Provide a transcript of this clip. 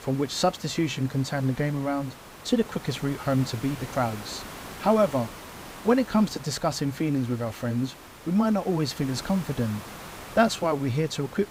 from which substitution can turn the game around to the quickest route home to beat the crowds however when it comes to discussing feelings with our friends we might not always feel as confident that's why we're here to equip